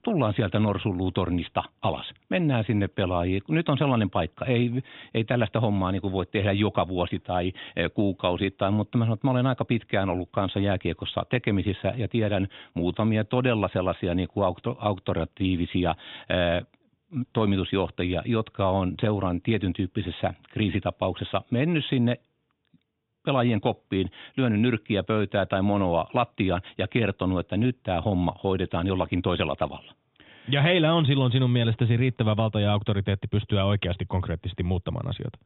tullaan sieltä Norsulutornista alas. Mennään sinne pelaajia. Nyt on sellainen paikka. Ei, ei tällaista hommaa niin kuin voi tehdä joka vuosi tai kuukausi tai, mutta mä sanon, että mä olen aika pitkään ollut kanssa jääkiekossa tekemisissä ja tiedän muutamia todella sellaisia niin kuin auktoratiivisia toimitusjohtajia, jotka on seuran tietyn tyyppisessä kriisitapauksessa mennyt sinne pelaajien koppiin, lyöny nyrkkiä pöytää tai monoa lattiaan ja kertonut, että nyt tämä homma hoidetaan jollakin toisella tavalla. Ja heillä on silloin sinun mielestäsi riittävä valta ja auktoriteetti pystyä oikeasti konkreettisesti muuttamaan asioita?